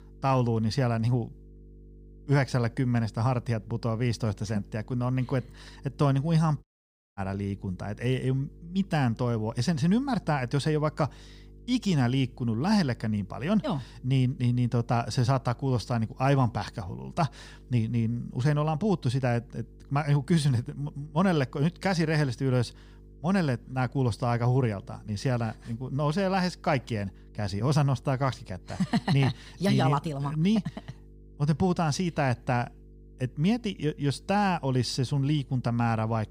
tauluun, niin siellä niin 90 hartiat putoavat 15 senttiä, kun on niinku, et, et on niinku ihan pimeä määrä liikunta, et ei, ei ole mitään toivoa. Ja sen, sen ymmärtää, että jos ei ole vaikka ikinä liikkunut lähellekään niin paljon, Joo. niin, niin, niin tota, se saattaa kuulostaa niinku aivan pähkähullulta. Ni, niin, usein ollaan puhuttu sitä, että, että kysyn, että monelle, kun nyt käsi rehellisesti ylös, monelle nämä kuulostaa aika hurjalta, niin siellä niinku nousee lähes kaikkien käsi. Osa nostaa kaksi kättä. ja jalat ilman. Mutta puhutaan siitä, että et mieti, jos tämä olisi se sun liikuntamäärä